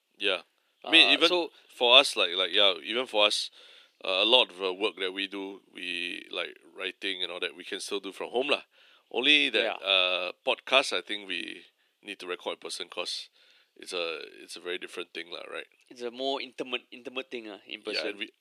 yeah uh, I mean, even so, for us, like, like, yeah, even for us, uh, a lot of uh, work that we do, we, like, writing and all that, we can still do from home, lah. Only that yeah. uh, podcast, I think we need to record in person because it's a, it's a very different thing, lah, right? It's a more intimate, intimate thing, uh, in person. Yeah,